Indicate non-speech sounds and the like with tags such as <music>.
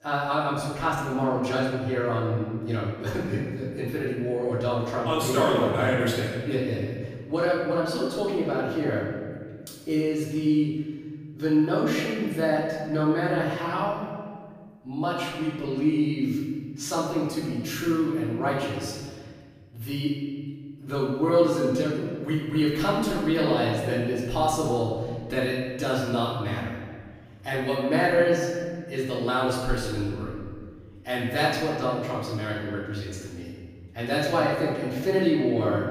uh, I'm sort of casting a moral judgment here on, you know, <laughs> the, the Infinity War or Donald Trump. On or Star-Lord, like I understand. Yeah, yeah. What, I, what I'm sort of talking about here is the the notion that no matter how much we believe something to be true and righteous, the the world is in... We, we have come to realize that it is possible that it does not matter. And what matters... Is the loudest person in the room. And that's what Donald Trump's America represents to me. And that's why I think Infinity War